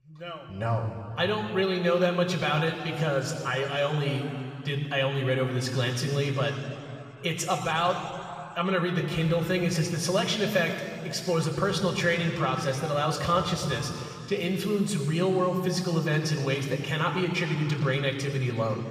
No, no, I don't really know that much about it because I, I only did, I only read over this glancingly. But it's about, I'm going to read the Kindle thing. It says the Selection Effect. Explores a personal training process that allows consciousness to influence real-world physical events in ways that cannot be attributed to brain activity alone,